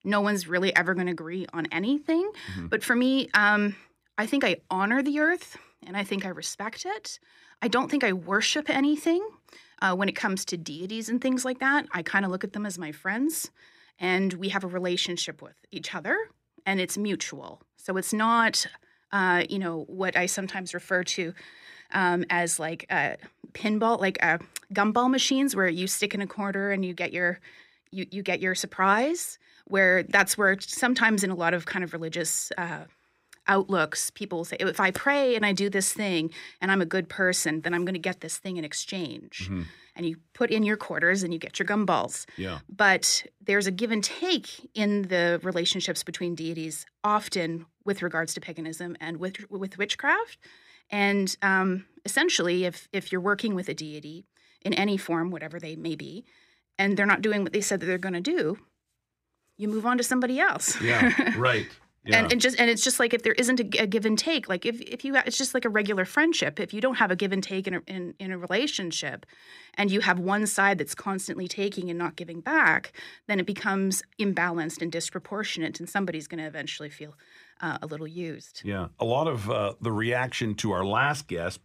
no one's really ever going to agree on anything. Mm-hmm. But for me, um, I think I honor the earth and I think I respect it. I don't think I worship anything uh, when it comes to deities and things like that. I kind of look at them as my friends and we have a relationship with each other and it's mutual. So it's not, uh, you know, what I sometimes refer to. Um, as like a pinball, like a gumball machines, where you stick in a quarter and you get your, you you get your surprise. Where that's where sometimes in a lot of kind of religious uh, outlooks, people will say, if I pray and I do this thing and I'm a good person, then I'm going to get this thing in exchange. Mm-hmm. And you put in your quarters and you get your gumballs. Yeah. But there's a give and take in the relationships between deities. Often. With regards to paganism and with, with witchcraft. And um, essentially, if, if you're working with a deity in any form, whatever they may be, and they're not doing what they said that they're gonna do, you move on to somebody else. Yeah, right. Yeah. And and just and it's just like if there isn't a give and take, like if if you ha- it's just like a regular friendship, if you don't have a give and take in, a, in in a relationship and you have one side that's constantly taking and not giving back, then it becomes imbalanced and disproportionate and somebody's going to eventually feel uh, a little used. Yeah. A lot of uh, the reaction to our last guest,